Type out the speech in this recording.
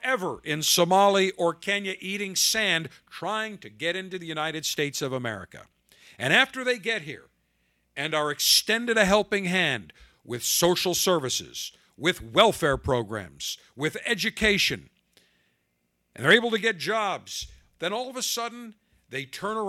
in Somalia or Kenya, eating sand, trying to get into the United States of America. And after they get here and are extended a helping hand with social services, with welfare programs, with education, and they're able to get jobs, then all of a sudden they turn